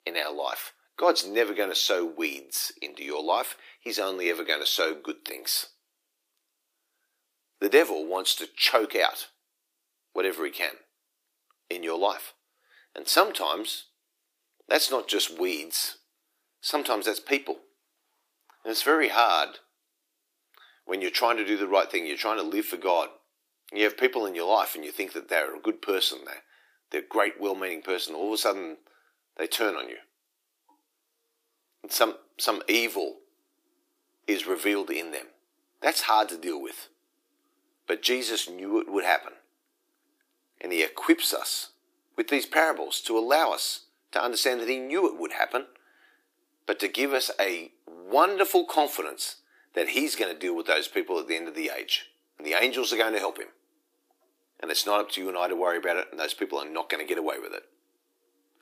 in our life. God's never going to sow weeds into your life, He's only ever going to sow good things. The devil wants to choke out whatever He can in your life, and sometimes. That's not just weeds. Sometimes that's people. And it's very hard when you're trying to do the right thing. You're trying to live for God. And you have people in your life and you think that they're a good person. They're, they're a great, well-meaning person. All of a sudden they turn on you. And some, some evil is revealed in them. That's hard to deal with. But Jesus knew it would happen. And he equips us with these parables to allow us to understand that he knew it would happen, but to give us a wonderful confidence that he's going to deal with those people at the end of the age. And the angels are going to help him. And it's not up to you and I to worry about it. And those people are not going to get away with it.